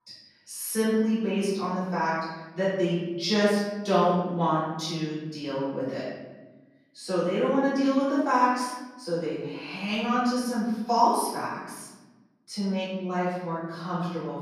simply based on the fact that they just don't want to deal with it. So they don't want to deal with the facts, so they hang on to some false facts. To make life more comfortable